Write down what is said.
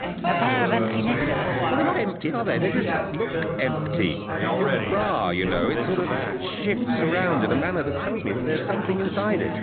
A pair of empty knickers. Well, they're not empty, are they? They just look empty. Your bra, you know, it sort of shifts around in a manner that tells me that there's something inside it.